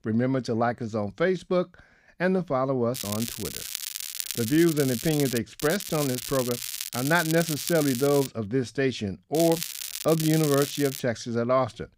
Remember to like us on Facebook and to follow us on Twitter. The views and opinions expressed on this program are not necessarily those of this station or of the University of Texas at Austin.